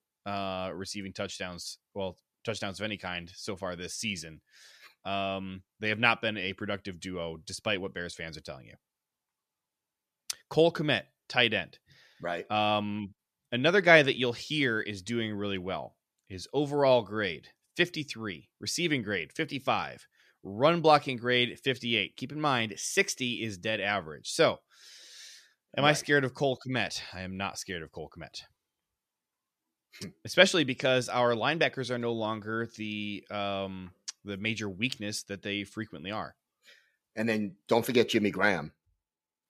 receiving touchdowns well touchdowns of any kind so far this season um, they have not been a productive duo despite what bears fans are telling you cole commit tight end right um, another guy that you'll hear is doing really well his overall grade 53 receiving grade 55 Run blocking grade fifty eight. Keep in mind, sixty is dead average. So, am right. I scared of Cole Kmet? I am not scared of Cole Kmet, hmm. especially because our linebackers are no longer the um, the major weakness that they frequently are. And then, don't forget Jimmy Graham.